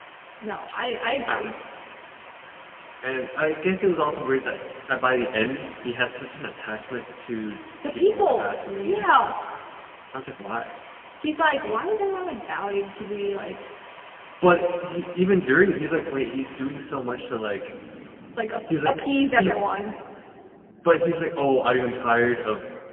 No, I I agree. I don't know. And I guess it was also weird that by the end he had such an attachment to the, the people, people. Of Tatooine. Yeah. I was like, why? He's like, why is everyone like bowing to me like? but he even during he's like wait he's doing so much to like like a, appease like, everyone he, but he's like oh i am tired of